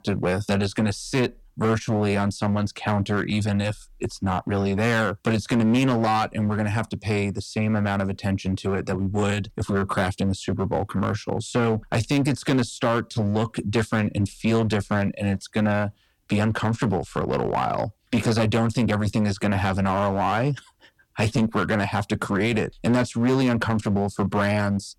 with, that is going to sit virtually on someone's counter, even if it's not really there. But it's going to mean a lot, and we're going to have to pay the same amount of attention to it that we would if we were crafting a Super Bowl commercial. So I think it's going to start to look different and feel different, and it's going to be uncomfortable for a little while because I don't think everything is going to have an ROI. I think we're going to have to create it. And that's really uncomfortable for brands